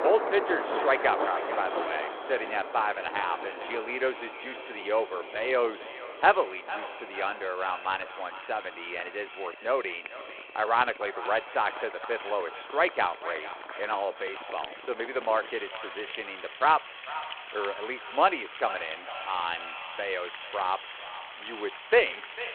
Both pitchers' strikeout props, by the way, sitting at five and a half, and Giolitos is juiced to the over. Bayo's heavily juiced to the under, around minus 170. And it is worth noting, ironically, the Red Sox had the fifth lowest strikeout rate in all of baseball. So maybe the market is positioning the prop, or at least money is coming in on Bayo's prop. You would think